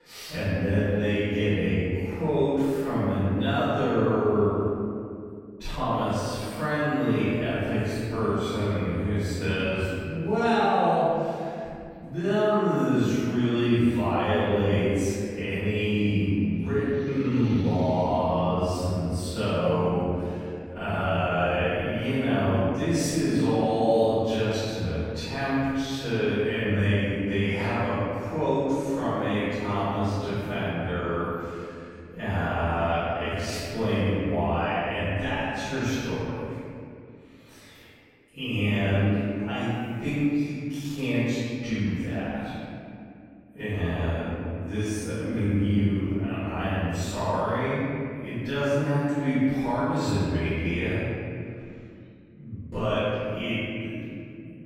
And then they get a quote from another. Thomas friendly ethics person who says, "Well, none of this really violates any written laws, and so uh, you know this is all just an attempt to." And they they have a quote from a Thomas defender uh, explaining why, and that's your story. And I think you can't do that. Uh, this, I mean, you and I am sorry, it doesn't have to be partisan media, but it